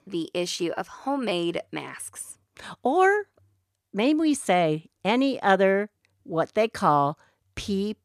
the issue of homemade masks. Or may we say any other, what they call